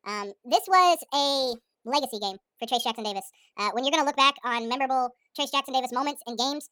Um, this was a legacy game for Trace Jackson Davis. Uh, when you're going to look back on memorable Trace Jackson Davis moments and games,